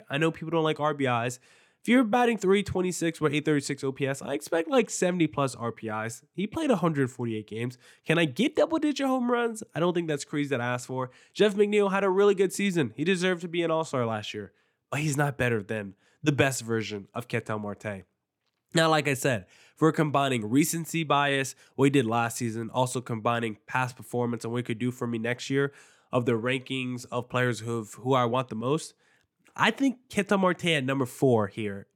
I know people don't like RBIs. If you're batting 326 or 836 OPS, I expect like 70 plus RBIs. He played 148 games. Can I get double digit home runs? I don't think that's crazy to that ask for. Jeff McNeil had a really good season, he deserved to be an all star last year, but he's not better then the best version of Ketel Marte now like I said for combining recency bias what we did last season also combining past performance and what we could do for me next year of the rankings of players who who I want the most I think Ketamarte Marte at number four here